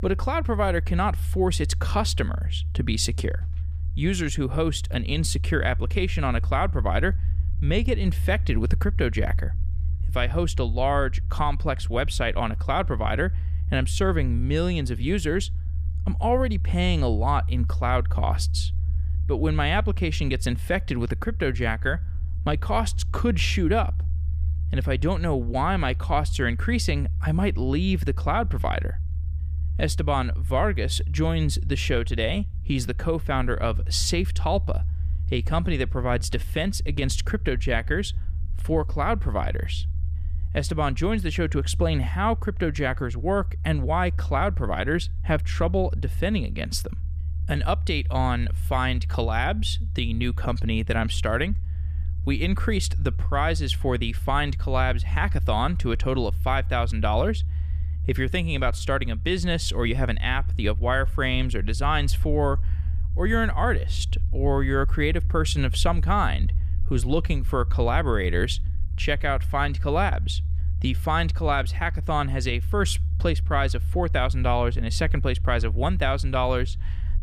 a cloud provider cannot force its customers to be secure. Users who host an insecure application on a cloud provider may get infected with a cryptojacker. If I host a large complex website on a cloud provider and I'm serving millions of users, I'm already paying a lot in cloud costs. But when my application gets infected with a cryptojacker, my costs could shoot up and if i don't know why my costs are increasing i might leave the cloud provider esteban vargas joins the show today he's the co-founder of safetalpa a company that provides defense against cryptojackers for cloud providers esteban joins the show to explain how cryptojackers work and why cloud providers have trouble defending against them an update on findcollabs the new company that i'm starting we increased the prizes for the Find Collabs Hackathon to a total of $5,000. If you're thinking about starting a business, or you have an app that you have wireframes or designs for, or you're an artist, or you're a creative person of some kind who's looking for collaborators, check out Find Collabs. The Find Collabs Hackathon has a first place prize of $4,000 and a second place prize of $1,000.